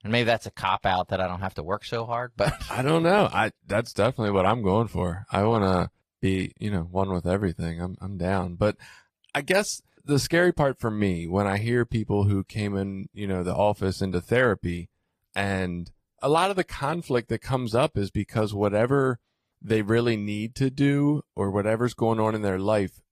and maybe that's a cop out that i don't have to work so hard but i don't know i that's definitely what i'm going for i want to be you know one with everything i'm i'm down but i guess the scary part for me when i hear people who came in you know the office into therapy and a lot of the conflict that comes up is because whatever they really need to do or whatever's going on in their life